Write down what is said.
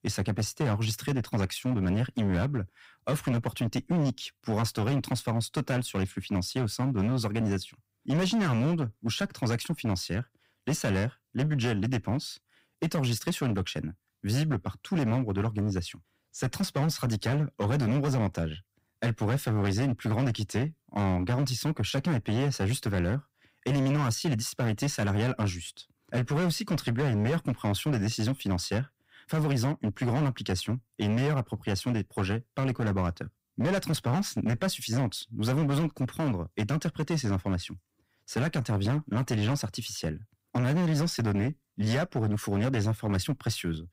et sa capacité à enregistrer des transactions de manière immuable, offre une opportunité unique pour instaurer une transparence totale sur les flux financiers au sein de nos organisations. Imaginez un monde où chaque transaction financière, les salaires, les budgets, les dépenses, est enregistrée sur une blockchain, visible par tous les membres de l'organisation. Cette transparence radicale aurait de nombreux avantages. Elle pourrait favoriser une plus grande équité en garantissant que chacun est payé à sa juste valeur, éliminant ainsi les disparités salariales injustes. Elle pourrait aussi contribuer à une meilleure compréhension des décisions financières, favorisant une plus grande implication et une meilleure appropriation des projets par les collaborateurs. Mais la transparence n'est pas suffisante. Nous avons besoin de comprendre et d'interpréter ces informations. C'est là qu'intervient l'intelligence artificielle. En analysant ces données, l'IA pourrait nous fournir des informations précieuses,